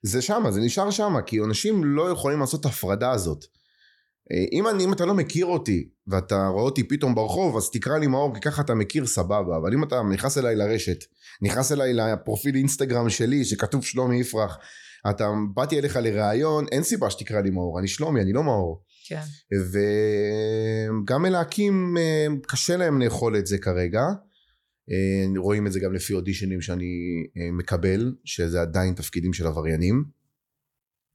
זה שם, זה נשאר שם, כי אנשים לא יכולים לעשות את הפרדה הזאת. אם, אם אתה לא מכיר אותי ואתה רואה אותי פתאום ברחוב אז תקרא לי מאור כי ככה אתה מכיר סבבה אבל אם אתה נכנס אליי לרשת נכנס אליי לפרופיל אינסטגרם שלי שכתוב שלומי יפרח אתה באתי אליך לראיון אין סיבה שתקרא לי מאור אני שלומי אני לא מאור כן. וגם מלהקים קשה להם לאכול את זה כרגע רואים את זה גם לפי אודישנים שאני מקבל שזה עדיין תפקידים של עבריינים